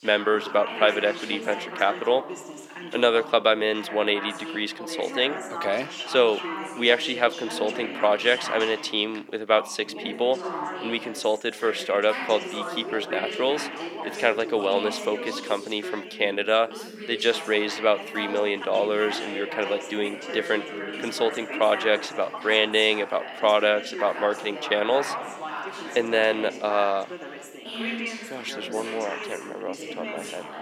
members about private equity venture capital another club i'm in is 180 degrees consulting okay so we actually have consulting projects i'm in a team with about six people and we consulted for a startup called Beekeepers Naturals. It's kind of like a wellness focused company from Canada. They just raised about $3 million. And we were kind of like doing different consulting projects about branding, about products, about marketing channels. And then, uh, gosh, there's one more I can't remember off the top of my head.